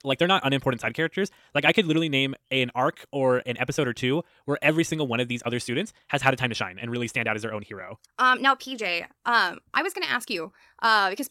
like they're not unimportant side characters. Like, I could literally name an arc or an episode or two where every single one of these other students has had a time to shine and really stand out as their own hero. Um, now, PJ, um, I was going to ask you. Uh because